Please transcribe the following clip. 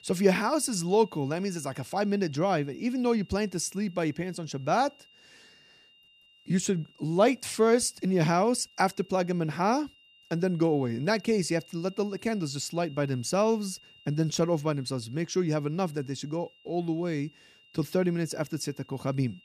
So if your house is local, that means it's like a five minute drive. Even though you plan to sleep by your parents on Shabbat, you should light first in your house after Plagim and Ha, and then go away. In that case, you have to let the candles just light by themselves and then shut off by themselves. Make sure you have enough that they should go all the way to 30 minutes after Sitta On